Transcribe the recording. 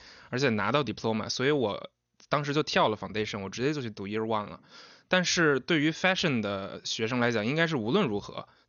而且拿到 diploma，所以我当时就跳了 foundation，我直接就去读 year one 了。但是对于 fashion 的学生来讲，应该是无论如何